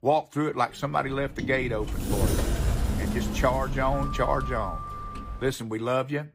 walk through it like somebody left the gate open for you and just charge on, charge on. Listen, we love you.